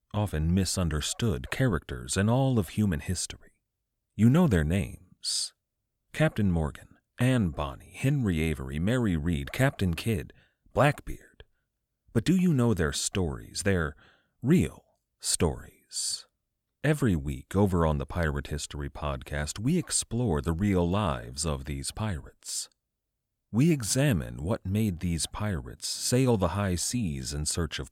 often misunderstood characters in all of human history. You know their names. Captain Morgan, Anne Bonny, Henry Avery, Mary Read, Captain Kidd, Blackbeard. But do you know their stories? Their real stories? Every week over on the Pirate History podcast, we explore the real lives of these pirates. We examine what made these pirates sail the high seas in search of